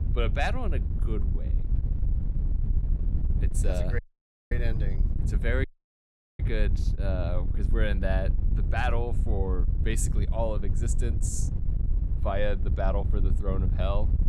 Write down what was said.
But a battle in a good way it's uh, a great ending it's a very good because uh, we're in that the battle for basically all of existence via the battle for the throne of hell